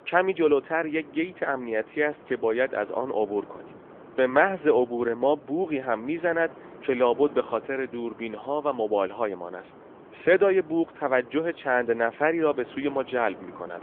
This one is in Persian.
کمی جلوتر یک گیت امنیتی است که باید از آن عبور کنیم. به محض عبور ما بوغی هم می زند که لابد به خاطر دوربین ها و موبایل هایمان است. صدای بوغ توجه چند نفری را به سوی ما جلب می